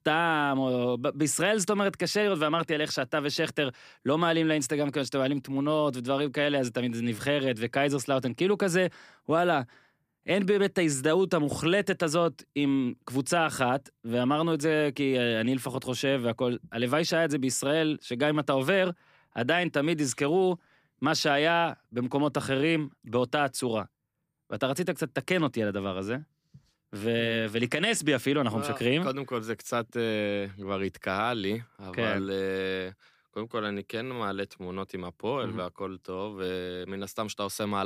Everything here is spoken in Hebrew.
או ב- בישראל זאת אומרת קשה לראות ואמרתי על איך שאתה ושכטר לא מעלים לאינסטגרם כאילו שאתם מעלים תמונות ודברים כאלה אז תמיד זה נבחרת וקייזר סלאוטן כאילו כזה וואלה. אין באמת ההזדהות המוחלטת הזאת עם קבוצה אחת ואמרנו את זה כי אני לפחות חושב והכל הלוואי שהיה את זה בישראל שגם אם אתה עובר עדיין תמיד יזכרו מה שהיה במקומות אחרים באותה הצורה. ואתה רצית קצת תקן אותי על הדבר הזה. ולהיכנס בי אפילו, אנחנו משקרים. קודם כל זה קצת כבר התקהה לי, אבל קודם כל אני כן מעלה תמונות עם הפועל והכל טוב, ומן הסתם כשאתה עושה